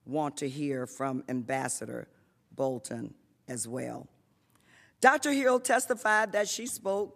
want to hear from Ambassador Bolton as well. Dr. Hill testified that she spoke